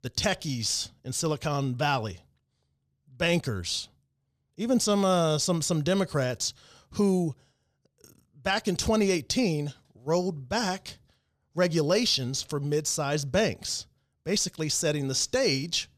the techies in Silicon Valley, bankers, even some, uh, some, some Democrats who, back in 2018, rolled back regulations for mid sized banks. Basically, setting the stage